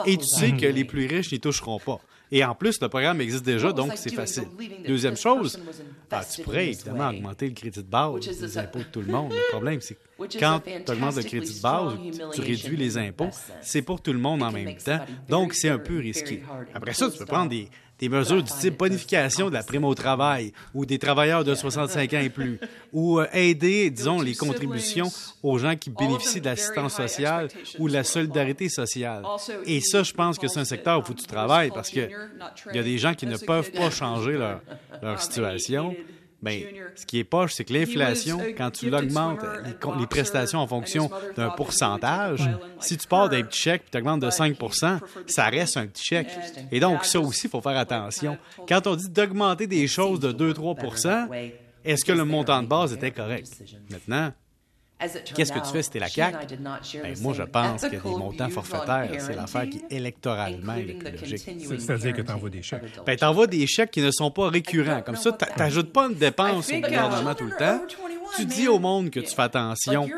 et tu sais mm-hmm. que les plus riches n'y toucheront pas. Et en plus, le programme existe déjà, donc c'est facile. Deuxième chose, ah, tu pourrais évidemment augmenter le crédit de base des impôts de tout le monde. Le problème, c'est que quand tu augmentes le crédit de base ou tu réduis les impôts, c'est pour tout le monde en même temps. Donc, c'est un peu risqué. Après ça, tu peux prendre des. Des mesures du type bonification de la prime au travail ou des travailleurs de 65 ans et plus, ou aider, disons, les contributions aux gens qui bénéficient de l'assistance sociale ou de la solidarité sociale. Et ça, je pense que c'est un secteur où il faut du travail parce qu'il y a des gens qui ne peuvent pas changer leur, leur situation. Mais Ce qui est poche, c'est que l'inflation, quand tu l'augmentes, les, co- les prestations en fonction d'un pourcentage, mmh. si tu pars d'un petit chèque et tu augmentes de 5 ça reste un petit chèque. Et donc ça aussi faut faire attention. Quand on dit d'augmenter des choses de 2 3 est-ce que le montant de base était correct Maintenant, qu'est-ce que tu fais si c'était la cac Ben moi je pense qu'il y a des montants forfaitaires, c'est l'affaire qui électoralement est la plus logique. C'est-à-dire que tu envoies des chèques. Bien, tu envoies des chèques qui ne sont pas récurrents, comme ça tu t'a, t'ajoutes pas une dépense au gouvernement tout le temps. Tu dis au monde que tu fais attention